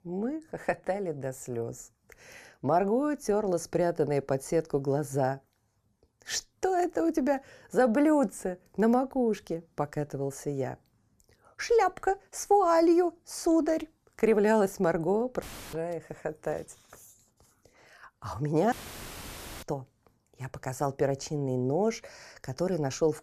Мы хохотали до слез. Марго терла спрятанные под сетку глаза. «Что это у тебя за блюдце на макушке?» – покатывался я. «Шляпка с вуалью, сударь!» – кривлялась Марго, продолжая хохотать. А у меня что. Я показал перочинный нож, который нашел в